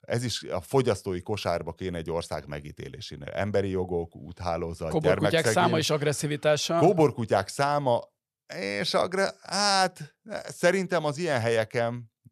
ez is a fogyasztói kosárba kéne egy ország megítélésénél. Emberi jogok, úthálózat, kóborkutyák gyermekszegény. Kóborkutyák száma és agresszivitása. Kóborkutyák száma és agre- Hát, szerintem az ilyen helyeken